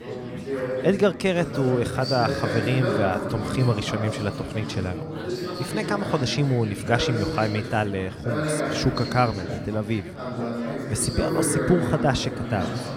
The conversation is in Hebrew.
אדגר קרת הוא אחד החברים והתומכים הראשונים של התוכנית שלנו. לפני כמה חודשים הוא נפגש עם יוחאי מיטל לחומוס בשוק הכרמל בתל אביב, וסיפר לו סיפור חדש שכתב.